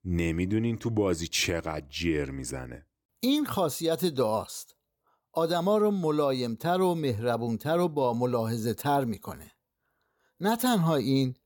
نمیدونین تو بازی چقدر جر میزنه. این خاصیت داست. آدما رو ملایمتر و مهربونتر و با ملاحظه تر میکنه. نه تنها این